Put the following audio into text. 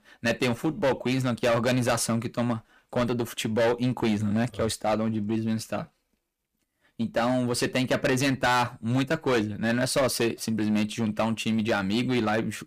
né? Tem o futebol Queensland, que é a organização que toma conta do futebol em Queensland, né? Uhum. Que é o estado onde Brisbane está. Então você tem que apresentar muita coisa, né? Não é só você simplesmente juntar um time de amigo e ir lá e ch-